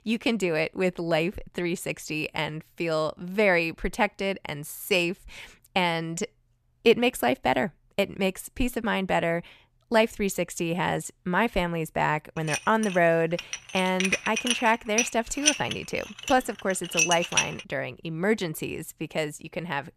You can do it with Life360 and feel very protected and safe and it makes life better it makes peace of mind better life 360 has my family's back when they're on the road and i can track their stuff too if i need to plus of course it's a lifeline during emergencies because you can have